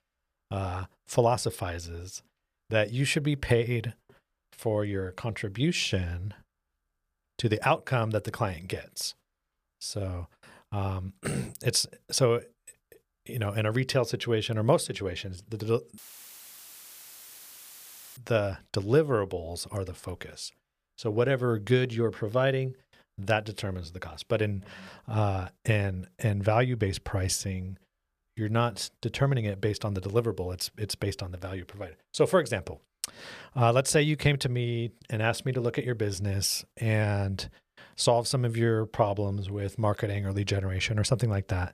philosophizes that you should be paid for your contribution to the outcome that the client gets. So, um, it's so. You know, in a retail situation or most situations, the de- the deliverables are the focus. So, whatever good you're providing, that determines the cost. But in, and uh, and value based pricing, you're not determining it based on the deliverable. It's it's based on the value provided. So, for example, uh, let's say you came to me and asked me to look at your business and solve some of your problems with marketing or lead generation or something like that,